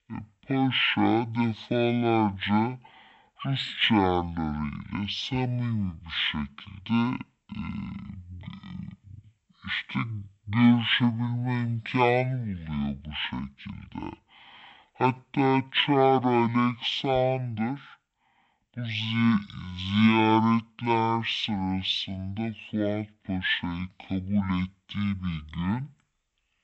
Paşa defalarca Rus çarları ile samimi bir şekilde işte görüşebilme imkanı buluyor bu şekilde. Hatta Çar Aleksandr bu ziyaretler sırasında Fuat Paşa'yı kabul ettiği bir gün